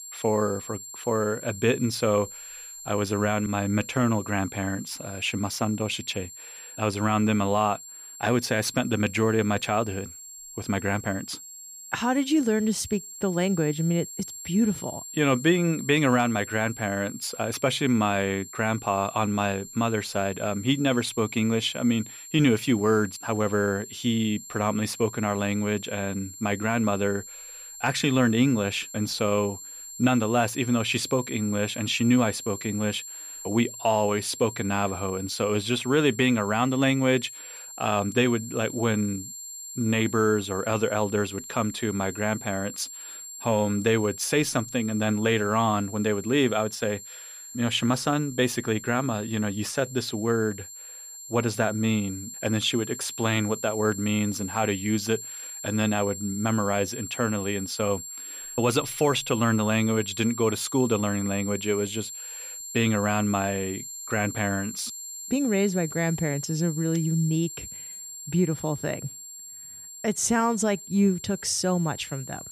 for, for, for a bit, and so I was around my maternal grandparents, uh, Shimasan Doshiche. I was around them a lot. I would say I spent the majority of my childhood with my grandparents. How did you learn to speak the language? I mean, it, it's beautiful. You know, being being around my grandparents, especially my grandpa on my mother's side, um, he never spoke English. I mean, he knew a few words. However, he predominantly spoke in our language. And my grandmother actually learned English, and so nonetheless, even though she spoke English and she knew I spoke English, we always spoke in Navajo. And so it was just really being around the language. Um, they would like when. Neighbors or other elders would come to my grandparents' home. They would say something, and then later on, when they would leave, I would say, "You know, Shamasan, Basically, Grandma, you know, you said this word. What does that mean? And then she would explain what that word means and how to use it, and then I would memorize it internally. And so, I wasn't forced to learn the language. Didn't go to school to learn the language. It was just being around my grandparents. Being raised by grandparents is a really unique, beautiful thing. It sounds like you took so much from them.